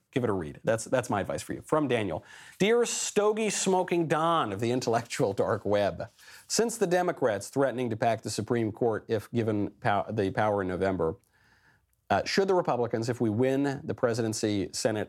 Give it a read. That's that's my advice for you from Daniel. Dear Stogie Smoking Don of the Intellectual Dark Web, since the Democrats threatening to pack the Supreme Court if given pow- the power in November, uh, should the Republicans, if we win the presidency,